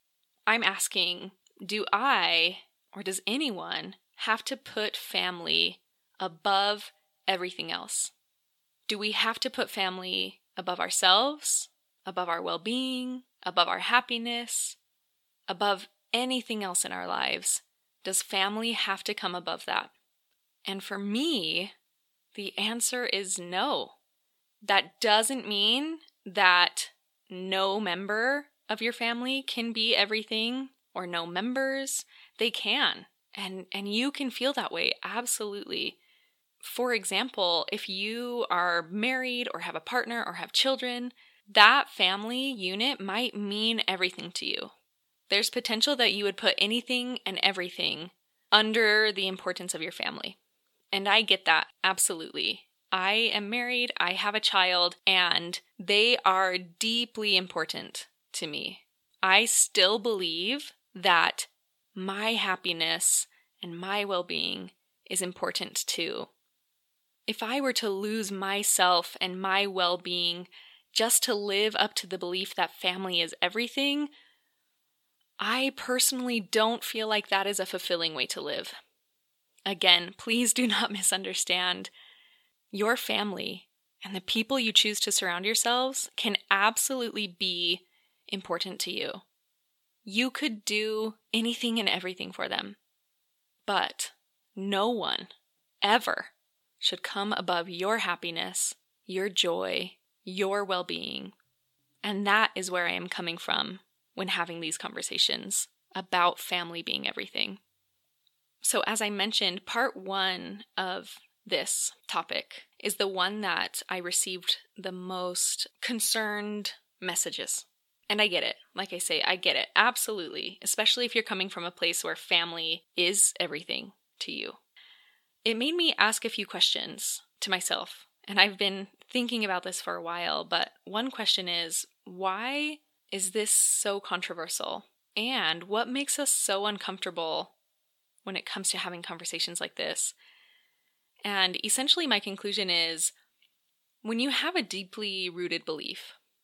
I'm asking, do I or does anyone have to put family above everything else? Do we have to put family above ourselves? above our well-being, above our happiness, above anything else in our lives. Does family have to come above that? And for me, the answer is no. That doesn't mean that no member of your family can be everything or no members, they can. And and you can feel that way absolutely. For example, if you are married or have a partner or have children, that family unit might mean everything to you. There's potential that you would put anything and everything under the importance of your family. And I get that absolutely. I am married, I have a child, and they are deeply important to me. I still believe that my happiness and my well being is important too. If I were to lose myself and my well being, just to live up to the belief that family is everything, I personally don't feel like that is a fulfilling way to live. Again, please do not misunderstand your family and the people you choose to surround yourselves can absolutely be important to you. You could do anything and everything for them, but no one ever should come above your happiness, your joy. Your well being. And that is where I am coming from when having these conversations about family being everything. So, as I mentioned, part one of this topic is the one that I received the most concerned messages. And I get it. Like I say, I get it absolutely, especially if you're coming from a place where family is everything to you. It made me ask a few questions to myself. And I've been Thinking about this for a while, but one question is why is this so controversial? And what makes us so uncomfortable when it comes to having conversations like this? And essentially, my conclusion is when you have a deeply rooted belief